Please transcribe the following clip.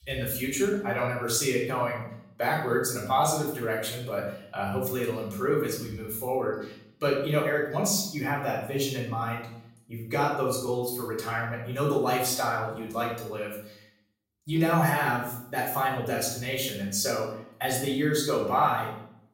in the future i don't ever see it going Backwards in a positive direction, but uh, hopefully it'll improve as we move forward. But, you know, Eric, once you have that vision in mind, you've got those goals for retirement, you know the lifestyle you'd like to live, you now have that final destination. And so as the years go by,